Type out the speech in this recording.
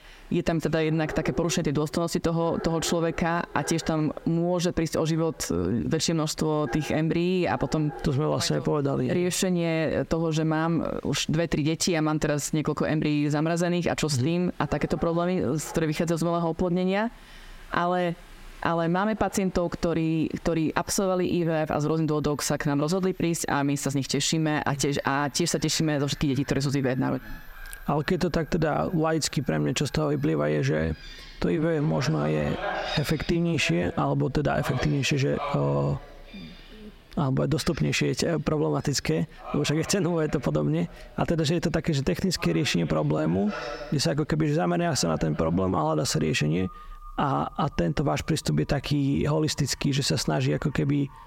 je tam teda jednak také porušenie tej dôstojnosti toho, toho človeka a tiež tam môže prísť o život väčšie množstvo tých embrií a potom sme vás to povedali. riešenie toho, že mám už dve, tri deti a mám teraz niekoľko embryí zamrazených a čo s tým a takéto problémy, ktoré vychádzajú z malého oplodnenia. Ale, ale máme pacientov, ktorí, ktorí absolvovali IVF a z rôznych dôvodov sa k nám rozhodli prísť a my sa z nich tešíme a, tež, a tiež sa tešíme zo všetkých detí, ktoré sú z IVF narodené. Ale keď to tak teda laicky pre mňa, čo z toho vyplýva, je, že to IV možno je efektívnejšie, alebo teda efektívnejšie, že oh, alebo je dostupnejšie, je problematické, lebo však je cenové, je to podobne. A teda, že je to také, že technické riešenie problému, kde sa ako keby zameria sa na ten problém ale dá sa riešenie. A, a tento váš prístup je taký holistický, že sa snaží ako keby